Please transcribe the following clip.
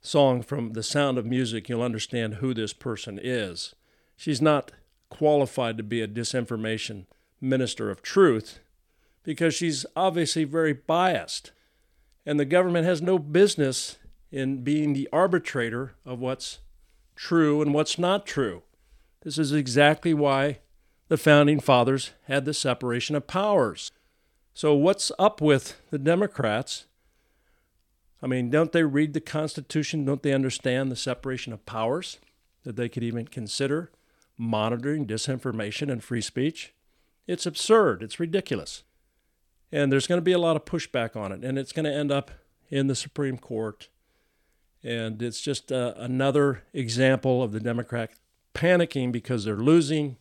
song from The Sound of Music, you'll understand who this person is. She's not qualified to be a disinformation minister of truth because she's obviously very biased. And the government has no business in being the arbitrator of what's true and what's not true. This is exactly why the founding fathers had the separation of powers. So, what's up with the Democrats? I mean, don't they read the Constitution? Don't they understand the separation of powers that they could even consider monitoring disinformation and free speech? It's absurd, it's ridiculous. And there's going to be a lot of pushback on it, and it's going to end up in the Supreme Court. And it's just uh, another example of the Democrats panicking because they're losing